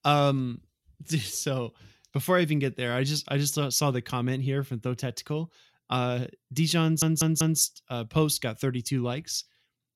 Um. So before I even get there, I just I just saw the comment here from Tho Tactical. Uh, Dijon's uh, post got thirty two likes